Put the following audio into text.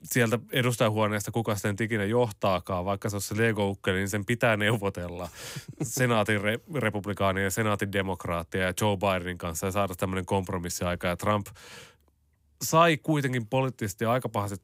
Sieltä edustajahuoneesta kuka sitten ikinä johtaakaan, vaikka se olisi se Lego-ukke, niin sen pitää neuvotella senaatin republikaania ja senaatin demokraattia ja Joe Bidenin kanssa ja saada tämmöinen kompromissiaika. Ja Trump sai kuitenkin poliittisesti aika pahasti